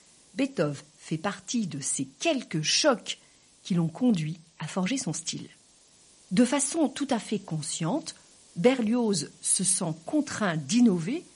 Beethoven fait partie de ces quelques chocs qui l'ont conduit à forger son style. De façon tout à fait consciente, Berlioz se sent contraint d'innover,